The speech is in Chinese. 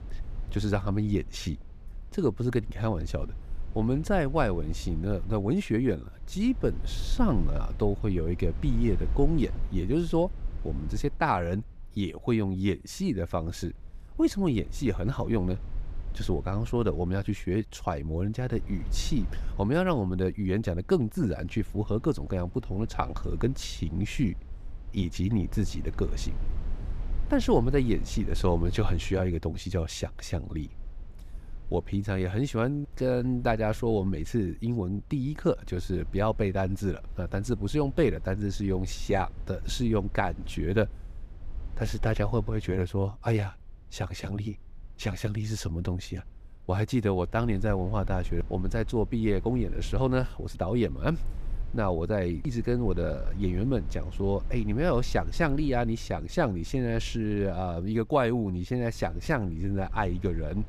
，就是让他们演戏。这个不是跟你开玩笑的。我们在外文系呢，那在文学院啊，基本上啊都会有一个毕业的公演，也就是说，我们这些大人也会用演戏的方式。为什么演戏很好用呢？就是我刚刚说的，我们要去学揣摩人家的语气，我们要让我们的语言讲得更自然，去符合各种各样不同的场合跟情绪，以及你自己的个性。但是我们在演戏的时候，我们就很需要一个东西叫想象力。我平常也很喜欢跟大家说，我们每次英文第一课就是不要背单字了，那单字不是用背的，单字是用想的，是用感觉的。但是大家会不会觉得说，哎呀？想象力，想象力是什么东西啊？我还记得我当年在文化大学，我们在做毕业公演的时候呢，我是导演嘛，那我在一直跟我的演员们讲说：“哎，你们要有想象力啊！你想象你现在是啊、呃、一个怪物，你现在想象你现在爱一个人